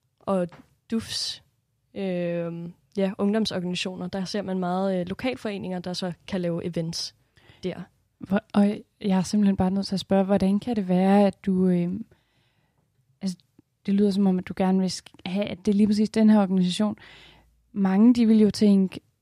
og dufs, øh, ja, ungdomsorganisationer. Der ser man meget øh, lokalforeninger, der så kan lave events der. Hvor, og jeg har simpelthen bare nødt til at spørge, hvordan kan det være, at du, øh, altså, det lyder som om, at du gerne vil have, at det er lige præcis den her organisation. Mange, de vil jo tænke,